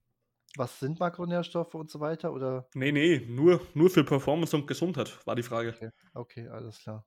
Was sind Makronährstoffe und so weiter? Oder? Nee, nee, nur, nur für Performance und Gesundheit war die Frage. Okay, okay alles klar.